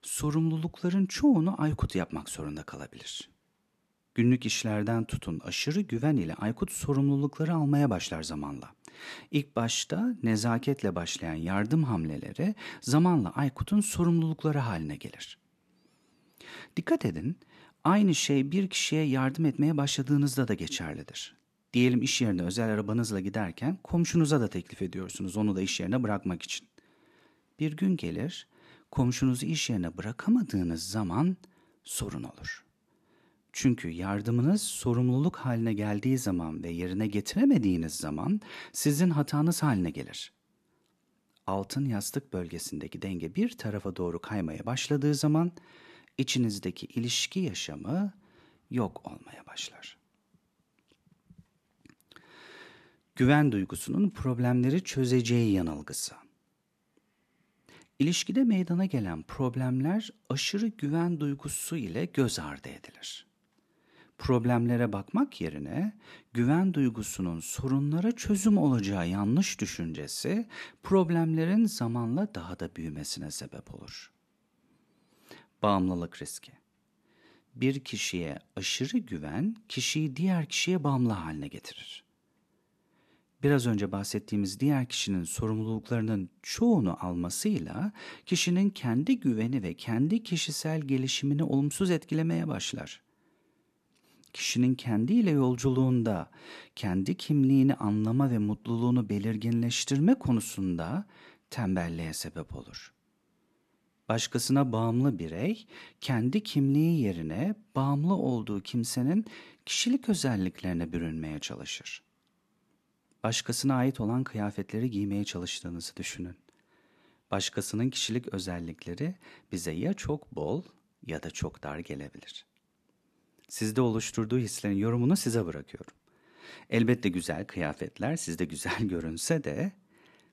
sorumlulukların çoğunu Aykut yapmak zorunda kalabilir. Günlük işlerden tutun aşırı güven ile Aykut sorumlulukları almaya başlar zamanla. İlk başta nezaketle başlayan yardım hamleleri zamanla Aykut'un sorumlulukları haline gelir. Dikkat edin, aynı şey bir kişiye yardım etmeye başladığınızda da geçerlidir. Diyelim iş yerine özel arabanızla giderken komşunuza da teklif ediyorsunuz onu da iş yerine bırakmak için. Bir gün gelir komşunuzu iş yerine bırakamadığınız zaman sorun olur. Çünkü yardımınız sorumluluk haline geldiği zaman ve yerine getiremediğiniz zaman sizin hatanız haline gelir. Altın yastık bölgesindeki denge bir tarafa doğru kaymaya başladığı zaman İçinizdeki ilişki yaşamı yok olmaya başlar. Güven duygusunun problemleri çözeceği yanılgısı. İlişkide meydana gelen problemler aşırı güven duygusu ile göz ardı edilir. Problemlere bakmak yerine güven duygusunun sorunlara çözüm olacağı yanlış düşüncesi problemlerin zamanla daha da büyümesine sebep olur. Bağımlılık riski. Bir kişiye aşırı güven kişiyi diğer kişiye bağımlı haline getirir. Biraz önce bahsettiğimiz diğer kişinin sorumluluklarının çoğunu almasıyla kişinin kendi güveni ve kendi kişisel gelişimini olumsuz etkilemeye başlar. Kişinin kendiyle yolculuğunda, kendi kimliğini anlama ve mutluluğunu belirginleştirme konusunda tembelliğe sebep olur başkasına bağımlı birey kendi kimliği yerine bağımlı olduğu kimsenin kişilik özelliklerine bürünmeye çalışır. Başkasına ait olan kıyafetleri giymeye çalıştığınızı düşünün. Başkasının kişilik özellikleri bize ya çok bol ya da çok dar gelebilir. Sizde oluşturduğu hislerin yorumunu size bırakıyorum. Elbette güzel kıyafetler sizde güzel görünse de